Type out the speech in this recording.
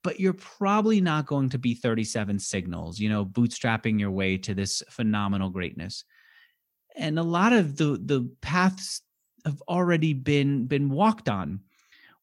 but you're probably not going to be 37 signals you know bootstrapping your way to this phenomenal greatness and a lot of the the paths have already been, been walked on